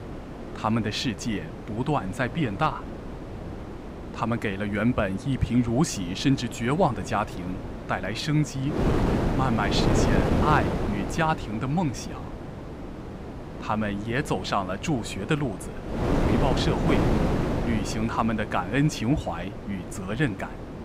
，他们的世界不断在变大。他们给了原本一贫如洗甚至绝望的家庭带来生机，慢慢实现爱与家庭的梦想。他们也走上了助学的路子，回报社会，履行他们的感恩情怀与责任感。